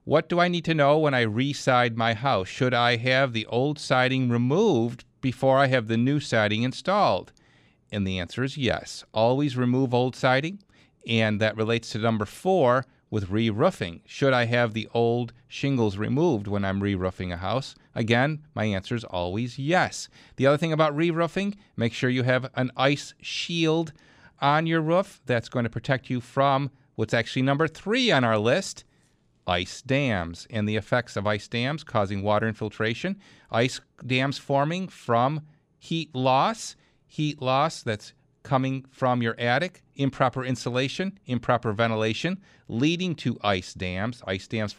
What do I need to know when I re-side my house? Should I have the old siding removed before I have the new siding installed? And the answer is yes. Always remove old siding. And that relates to number four with re-roofing. Should I have the old shingles removed when I'm re-roofing a house? Again, my answer is always yes. The other thing about re-roofing: make sure you have an ice shield on your roof that's going to protect you from what's actually number three on our list. Ice dams and the effects of ice dams causing water infiltration. Ice dams forming from heat loss, heat loss that's coming from your attic, improper insulation, improper ventilation leading to ice dams. Ice dams